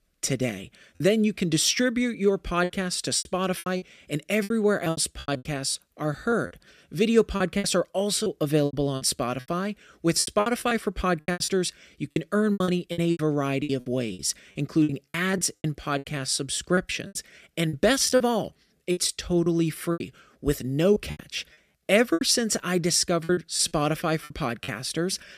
today. Then you can distribute your podcast to Spotify and everywhere else podcasts are heard. Video podcasts are also available on Spotify. With Spotify for Podcasters, you can earn money in a variety of ways, including ads and podcast subscriptions. And best of all, it's totally free with no catch. Ever since I discovered Spotify for Podcasters,